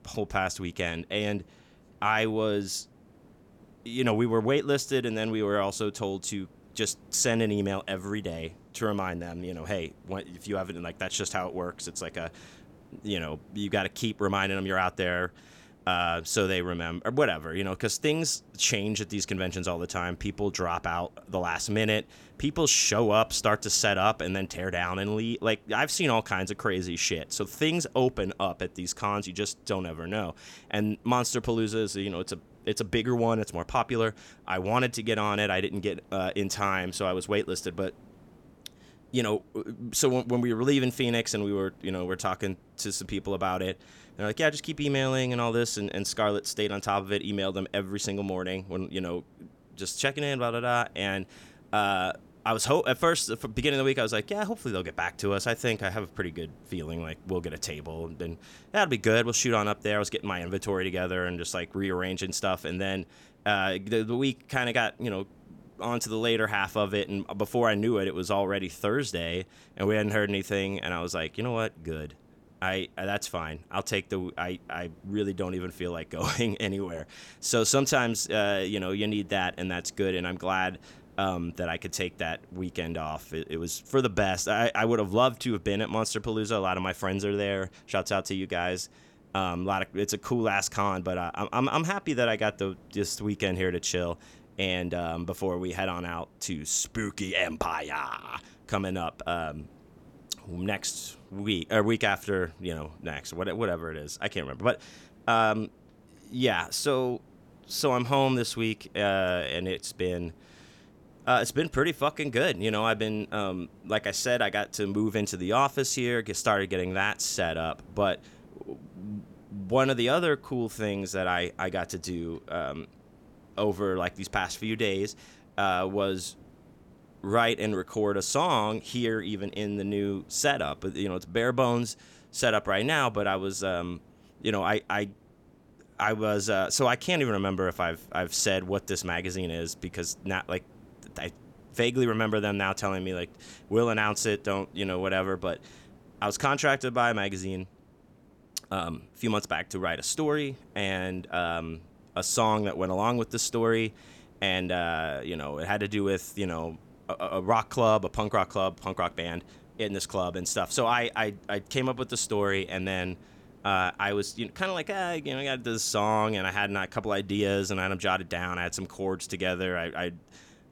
whole past weekend, and I was, you know, we were waitlisted, and then we were also told to just send an email every day to remind them. You know, hey, what, if you haven't, like, that's just how it works. It's like a, you know, you got to keep reminding them you're out there. Uh, so they remember, or whatever, you know, because things change at these conventions all the time. People drop out the last minute. People show up, start to set up, and then tear down and leave. Like I've seen all kinds of crazy shit. So things open up at these cons. You just don't ever know. And Monster Palooza is, you know, it's a it's a bigger one. It's more popular. I wanted to get on it. I didn't get uh, in time, so I was waitlisted, but. You know, so when we were leaving Phoenix and we were, you know, we're talking to some people about it, and they're like, yeah, just keep emailing and all this. And, and Scarlett stayed on top of it, emailed them every single morning when, you know, just checking in, blah, blah, And, uh, I was hoping at first, beginning of the week, I was like, yeah, hopefully they'll get back to us. I think I have a pretty good feeling like we'll get a table and then yeah, that'll be good. We'll shoot on up there. I was getting my inventory together and just like rearranging stuff. And then uh, the, the week kind of got, you know, onto the later half of it. And before I knew it, it was already Thursday and we hadn't heard anything. And I was like, you know what? Good. I, I that's fine. I'll take the, I, I really don't even feel like going anywhere. So sometimes, uh, you know, you need that and that's good. And I'm glad. Um, that I could take that weekend off. It, it was for the best. I, I would have loved to have been at Monster Palooza. A lot of my friends are there. Shouts out to you guys. Um, a lot of, it's a cool ass con, but uh, I'm I'm happy that I got the this weekend here to chill. And um, before we head on out to Spooky Empire coming up um, next week or week after, you know, next whatever it is, I can't remember. But um, yeah, so so I'm home this week, uh, and it's been. Uh, it's been pretty fucking good, you know. I've been, um, like I said, I got to move into the office here, get started getting that set up. But one of the other cool things that I, I got to do um, over like these past few days uh, was write and record a song here, even in the new setup. You know, it's bare bones setup right now, but I was, um, you know, I I I was uh, so I can't even remember if I've I've said what this magazine is because not like i vaguely remember them now telling me like we'll announce it don't you know whatever but I was contracted by a magazine um, a few months back to write a story and um, a song that went along with the story and uh, you know it had to do with you know a, a rock club a punk rock club punk rock band in this club and stuff so i i, I came up with the story and then uh, I was you know kind of like hey, you know I got this song and I had a couple ideas and i had them jotted down I had some chords together i I.